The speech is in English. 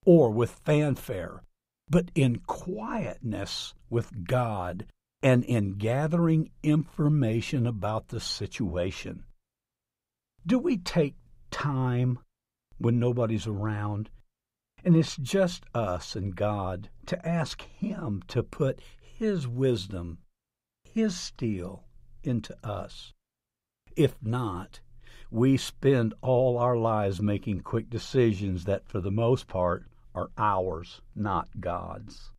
Or with fanfare, but in quietness with God and in gathering information about the situation. Do we take time when nobody's around and it's just us and God to ask Him to put His wisdom, His steel into us? If not, we spend all our lives making quick decisions that, for the most part, are ours, not god's.